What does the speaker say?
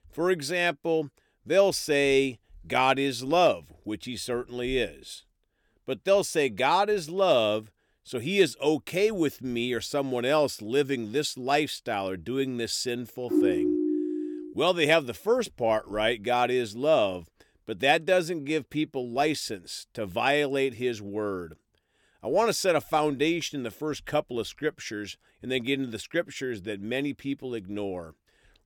For example, They'll say, God is love, which he certainly is. But they'll say, God is love, so he is okay with me or someone else living this lifestyle or doing this sinful thing. Well, they have the first part right, God is love, but that doesn't give people license to violate his word. I want to set a foundation in the first couple of scriptures and then get into the scriptures that many people ignore.